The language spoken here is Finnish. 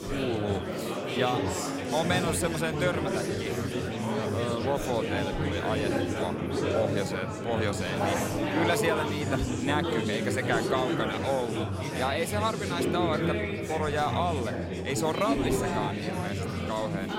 kuuluu. Ja on mennyt semmoiseen törmätäkin, kun Lofoteille tuli ajettua. Pohjoiseen, pohjoiseen, niin kyllä siellä niitä näkyy, eikä sekään kaukana ollut. Ja ei se harvinaista ole, että poroja alle. Ei se ole rallissakaan ilmeisesti kauhean